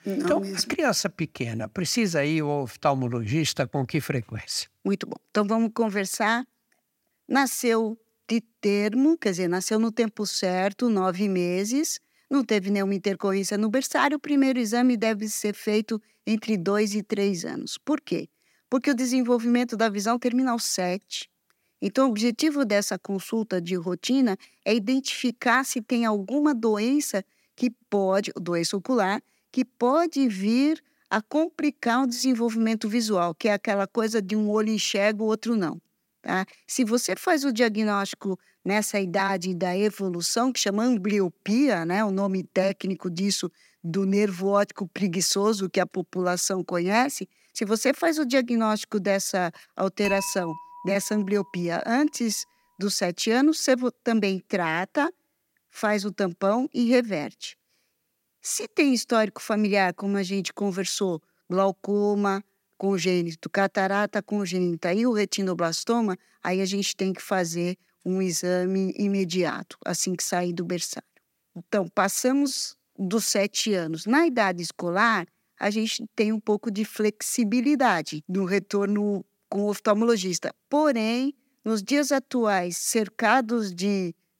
então, criança pequena, precisa ir ao oftalmologista com que frequência? Muito bom. Então, vamos conversar. Nasceu de termo, quer dizer, nasceu no tempo certo, nove meses. Não teve nenhuma intercorrência no berçário, o primeiro exame deve ser feito entre dois e três anos. Por quê? Porque o desenvolvimento da visão termina aos sete. Então, o objetivo dessa consulta de rotina é identificar se tem alguma doença que pode, doença ocular, que pode vir a complicar o desenvolvimento visual, que é aquela coisa de um olho enxerga o outro não. Tá? Se você faz o diagnóstico nessa idade da evolução, que chama ambliopia, né? o nome técnico disso, do nervo óptico preguiçoso que a população conhece, se você faz o diagnóstico dessa alteração, dessa ambliopia antes dos sete anos, você também trata, faz o tampão e reverte. Se tem histórico familiar, como a gente conversou, glaucoma, congênito, catarata congênita e o retinoblastoma, aí a gente tem que fazer um exame imediato, assim que sair do berçário. Então, passamos dos sete anos. Na idade escolar, a gente tem um pouco de flexibilidade no retorno com o oftalmologista. Porém, nos dias atuais, cercados de,